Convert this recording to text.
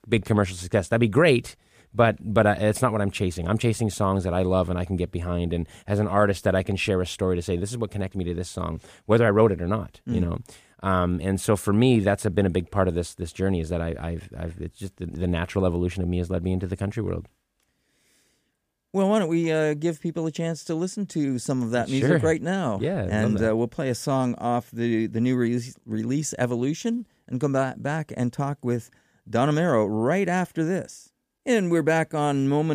big commercial success. That'd be great, but, but I, it's not what I'm chasing. I'm chasing songs that I love and I can get behind. And as an artist, that I can share a story to say, this is what connected me to this song, whether I wrote it or not. Mm-hmm. You know? um, and so for me, that's a, been a big part of this, this journey is that I, I've, I've, it's just the, the natural evolution of me has led me into the country world. Well, why don't we uh, give people a chance to listen to some of that music sure. right now? Yeah, I've and uh, we'll play a song off the the new re- release, Evolution, and come back and talk with Don Amaro right after this. And we're back on